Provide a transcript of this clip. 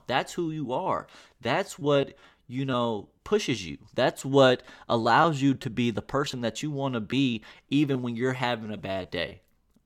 that's who you are that's what you know pushes you that's what allows you to be the person that you want to be even when you're having a bad day